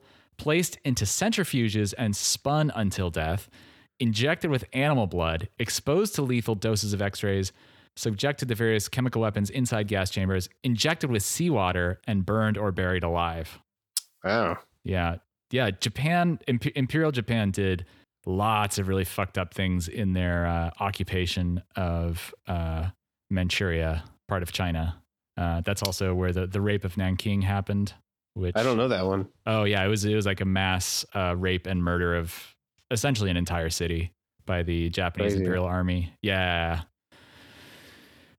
placed into centrifuges and spun until death, injected with animal blood, exposed to lethal doses of x rays. Subjected to various chemical weapons inside gas chambers, injected with seawater, and burned or buried alive. Wow. Yeah, yeah. Japan, Im- Imperial Japan, did lots of really fucked up things in their uh, occupation of uh, Manchuria, part of China. Uh, that's also where the, the rape of Nanking happened. Which I don't know that one. Oh yeah, it was it was like a mass uh, rape and murder of essentially an entire city by the Japanese right Imperial Army. Yeah.